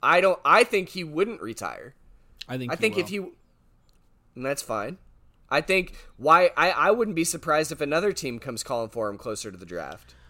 i don't i think he wouldn't retire i think, I he think will. if you that's fine i think why I, I wouldn't be surprised if another team comes calling for him closer to the draft